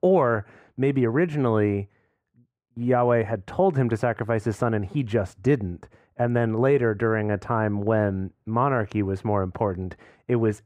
Or maybe originally Yahweh had told him to sacrifice his son and he just didn't. And then later, during a time when monarchy was more important, it was